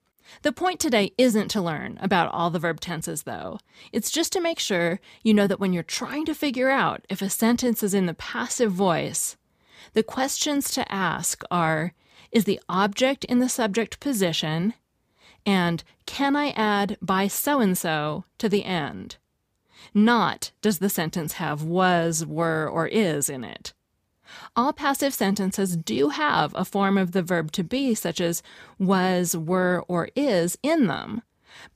The point today isn't to learn about all the verb tenses, though. It's just to make sure you know that when you're trying to figure out if a sentence is in the passive voice, the questions to ask are Is the object in the subject position? And can I add by so and so to the end? Not does the sentence have was, were, or is in it. All passive sentences do have a form of the verb to be, such as was, were, or is, in them.